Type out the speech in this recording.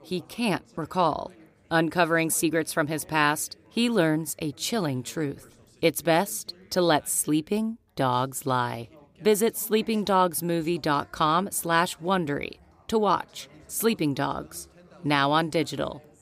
he can't recall. Uncovering secrets from his past, he learns a chilling truth. It's best to let sleeping dogs lie. Visit sleepingdogsmovie.com slash wondery to watch. Sleeping Dogs. Now on digital.